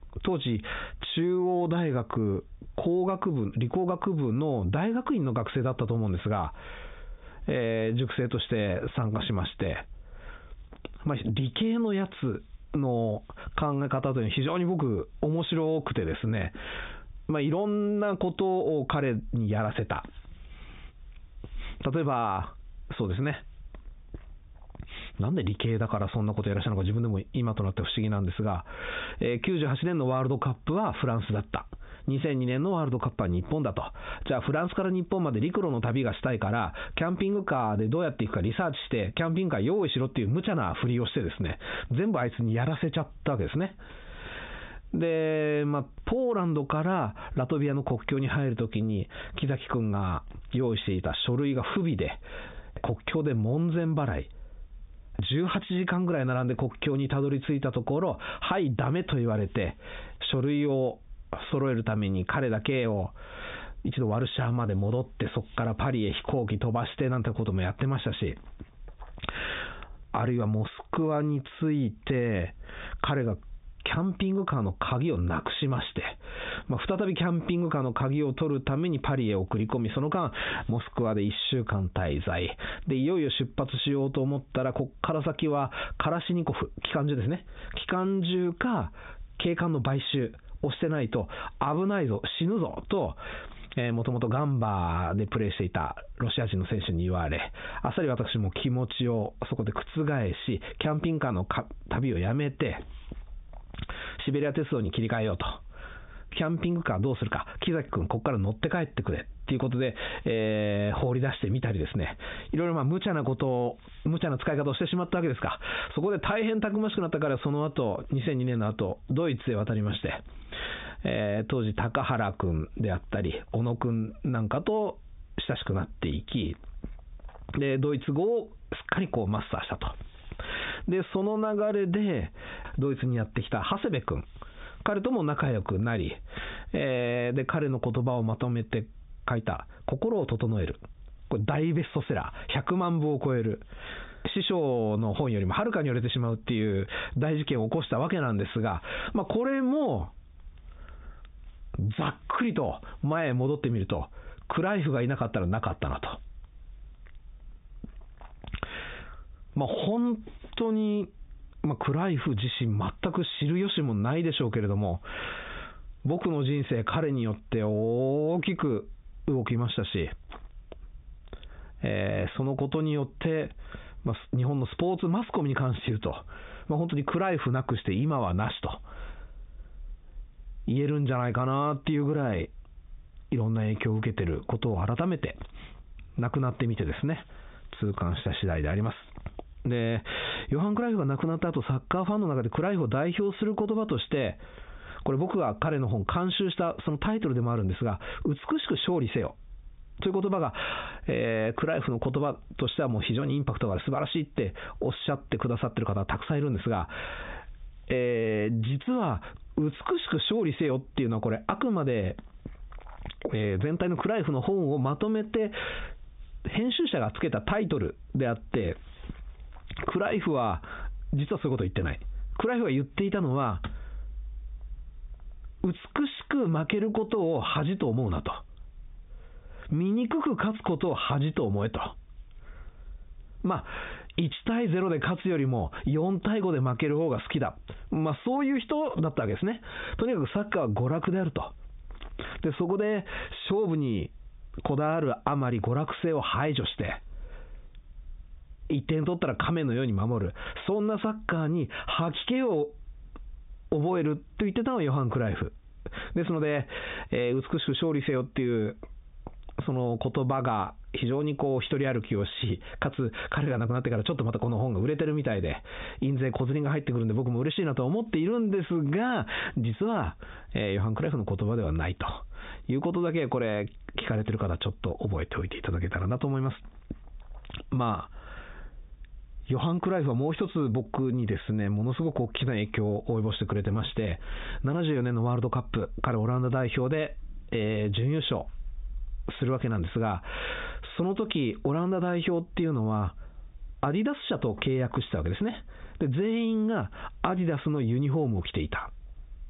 当時中央大学工学部理工学部の大学院の学生だったと思うんですが塾生として参加しましてまあ理系のやつの考え方というのは非常に僕面白くてですねまあいろんなことを彼にやらせた例えばそうですねなんで理系だからそんなことやらしたのか自分でも今となって不思議なんですが、えー、98年のワールドカップはフランスだった2002年のワールドカップは日本だとじゃあフランスから日本まで陸路の旅がしたいからキャンピングカーでどうやって行くかリサーチしてキャンピングカー用意しろっていう無茶なふりをしてですね全部あいつにやらせちゃったわけですねでまあポーランドからラトビアの国境に入るときに木崎くんが用意していた書類が不備で国境で門前払い18時間ぐらい並んで国境にたどり着いたところはいダメと言われて書類を揃えるために彼だけを一度ワルシャンまで戻ってそっからパリへ飛行機飛ばしてなんてこともやってましたしあるいはモスクワに着いて彼がキャンピングカーの鍵をなくしましてまあ、再びキャンピングカーの鍵を取るためにパリへ送り込み、その間、モスクワで一週間滞在。で、いよいよ出発しようと思ったら、ここから先はカラシニコフ、機関銃ですね。機関銃か警官の買収をしてないと危ないぞ、死ぬぞ、と、もともとガンバーでプレーしていたロシア人の選手に言われ、あっさり私も気持ちをそこで覆し、キャンピングカーの旅をやめて、シベリア鉄道に切り替えようと。キャンピンピグカーどうするか、木崎君ここから乗って帰ってくれっていうことで、えー、放り出してみたりですねいろいろまあむなことを無茶な使い方をしてしまったわけですかそこで大変たくましくなったからその後、2002年の後、ドイツへ渡りまして、えー、当時高原君であったり小野くんなんかと親しくなっていきでドイツ語をすっかりこうマスターしたとでその流れでドイツにやってきた長谷部君彼とも仲良くなりえー、で彼の言葉をまとめて書いた「心を整える」これ大ベストセラー100万部を超える師匠の本よりもはるかに売れてしまうっていう大事件を起こしたわけなんですがまあこれもざっくりと前へ戻ってみるとクライフがいなかったらなかったらまあ本当にとに、まあ、クライフ自身全く知る由もないでしょうけれども。僕の人生彼によって大きく動きましたし、えー、そのことによって、まあ、日本のスポーツマスコミに関して言うと、まあ、本当にクライフなくして今はなしと言えるんじゃないかなっていうぐらいいろんな影響を受けてることを改めて亡くなってみてですね痛感した次第であります。でヨハン・クライフが亡くなった後サッカーファンの中でクライフを代表する言葉としてこれ僕が彼の本監修したそのタイトルでもあるんですが「美しく勝利せよ」という言葉がえクライフの言葉としてはもう非常にインパクトがある素晴らしいっておっしゃってくださってる方がたくさんいるんですがえー実は「美しく勝利せよ」っていうのはこれあくまでえ全体のクライフの本をまとめて編集者がつけたタイトルであってクライフは実はそういうこと言ってないクライフが言っていたのは美しく負けることを恥と思うなと醜く勝つことを恥と思えとまあ1対0で勝つよりも4対5で負ける方が好きだまあそういう人だったわけですねとにかくサッカーは娯楽であるとでそこで勝負にこだわるあまり娯楽性を排除して1点取ったら亀のように守るそんなサッカーに吐き気を覚えると言ってたのヨハン・クライフ。ですので、えー「美しく勝利せよ」っていうその言葉が非常にこう一人歩きをしかつ彼が亡くなってからちょっとまたこの本が売れてるみたいで印税小銭りが入ってくるんで僕も嬉しいなと思っているんですが実は、えー、ヨハン・クライフの言葉ではないということだけこれ聞かれてる方ちょっと覚えておいていただけたらなと思います。まあヨハン・クライフはもう一つ僕にですねものすごく大きな影響を及ぼしてくれてまして。74年のワールドカップ彼はオランダ代表で、えー、準優勝するわけなんですがその時オランダ代表っていうのはアディダス社と契約したわけですねで全員がアディダスのユニフォームを着ていた